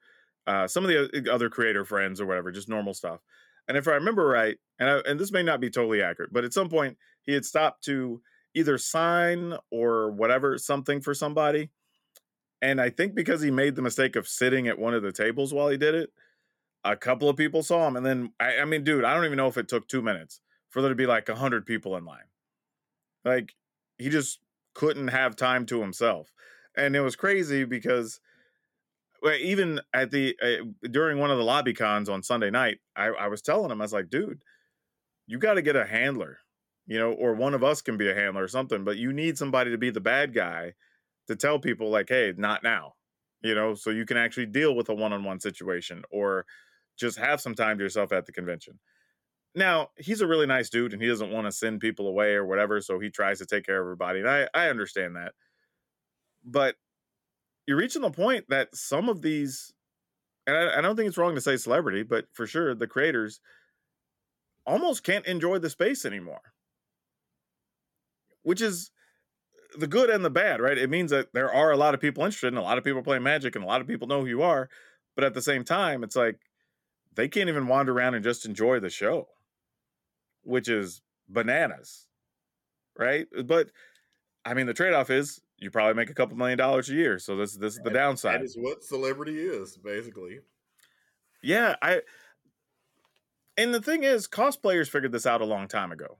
uh, some of the other creator friends or whatever, just normal stuff. And if I remember right, and I, and this may not be totally accurate, but at some point he had stopped to either sign or whatever something for somebody. And I think because he made the mistake of sitting at one of the tables while he did it, a couple of people saw him. And then I, I mean, dude, I don't even know if it took two minutes for there to be like a hundred people in line. Like he just couldn't have time to himself, and it was crazy because. Well, Even at the uh, during one of the lobby cons on Sunday night, I, I was telling him, I was like, dude, you got to get a handler, you know, or one of us can be a handler or something, but you need somebody to be the bad guy to tell people, like, hey, not now, you know, so you can actually deal with a one on one situation or just have some time to yourself at the convention. Now, he's a really nice dude and he doesn't want to send people away or whatever, so he tries to take care of everybody. And I, I understand that. But. You're reaching the point that some of these... And I, I don't think it's wrong to say celebrity, but for sure, the creators almost can't enjoy the space anymore. Which is the good and the bad, right? It means that there are a lot of people interested and a lot of people playing Magic and a lot of people know who you are. But at the same time, it's like, they can't even wander around and just enjoy the show. Which is bananas. Right? But, I mean, the trade-off is you probably make a couple million dollars a year so this, this is the that, downside that is what celebrity is basically yeah i and the thing is cosplayers figured this out a long time ago